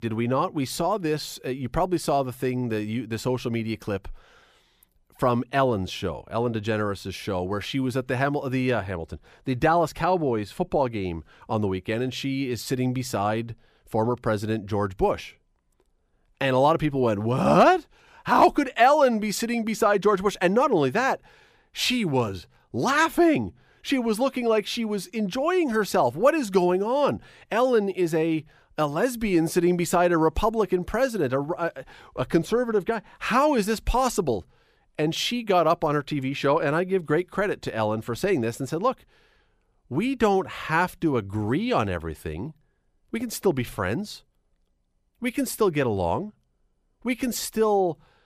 did we not we saw this uh, you probably saw the thing that you the social media clip from ellen's show ellen degeneres' show where she was at the, Hamil- the uh, hamilton the dallas cowboys football game on the weekend and she is sitting beside former president george bush and a lot of people went what how could ellen be sitting beside george bush and not only that she was laughing she was looking like she was enjoying herself what is going on ellen is a a lesbian sitting beside a republican president a, a conservative guy how is this possible and she got up on her tv show and i give great credit to ellen for saying this and said look we don't have to agree on everything we can still be friends we can still get along. We can still